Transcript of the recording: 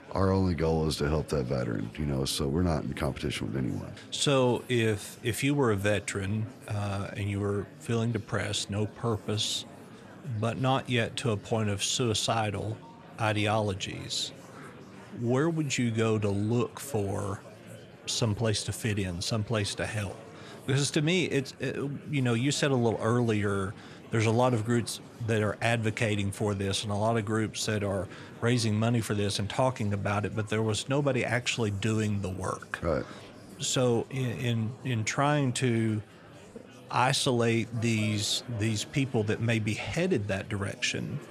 Our only goal is to help that veteran, you know so we're not in competition with anyone. So if if you were a veteran, uh, and you were feeling depressed, no purpose, but not yet to a point of suicidal ideologies. Where would you go to look for some place to fit in, some place to help? Because to me, it's it, you know, you said a little earlier, there's a lot of groups that are advocating for this and a lot of groups that are raising money for this and talking about it, but there was nobody actually doing the work right So in in trying to, Isolate these these people that may be headed that direction.